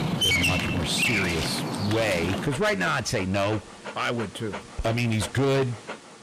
in a much more serious way? Because right now I'd say no. I would too. I mean he's good.